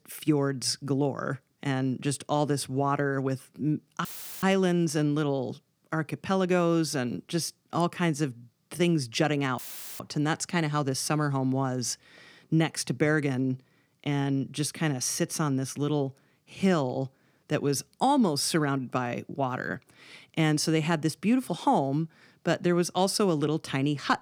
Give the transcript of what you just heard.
fjords galore and just all this water with islands and little. Archipelagos and just all kinds of things jutting out. And that's kind of how this summer home was next to Bergen and just kind of sits on this little hill that was almost surrounded by water. And so they had this beautiful home, but there was also a little tiny